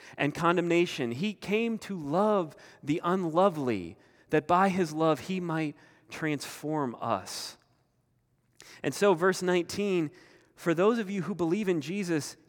and condemnation. He came to love the unlovely. That by his love he might transform us. And so, verse 19 for those of you who believe in Jesus,